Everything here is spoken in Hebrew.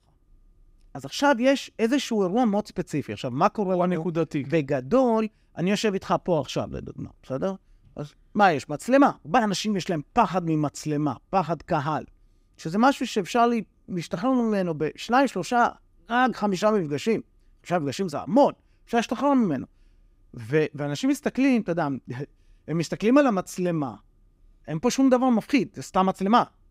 אז עכשיו יש איזשהו אירוע מאוד ספציפי. עכשיו, מה קורה? הוא הנקודתי. בגדול, אני יושב איתך פה עכשיו, לדוגמה. בסדר? אז מה יש? מצלמה. הרבה אנשים יש להם פחד ממצלמה, פחד קהל. שזה משהו שאפשר להשתחרר ממנו בשניים, שלושה, רק חמישה מפגשים. עכשיו מפגשים זה המון, אפשר להשתחרר ממנו. ואנשים מסתכלים, אתה יודע, הם מסתכלים על המצלמה, אין פה שום דבר מפחיד, זה סתם מצלמה,